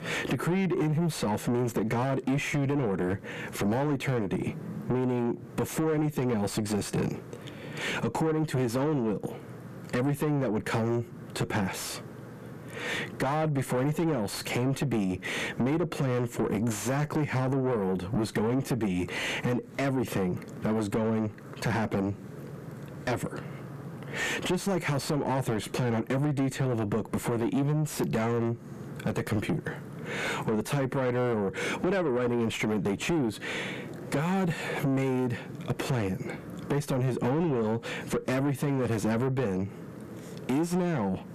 decreed in himself means that god issued an order from all eternity meaning before anything else existed according to his own will everything that would come to pass god before anything else came to be made a plan for exactly how the world was going to be and everything that was going to happen ever just like how some authors plan out every detail of a book before they even sit down at the computer or the typewriter or whatever writing instrument they choose, God made a plan based on his own will for everything that has ever been, is now,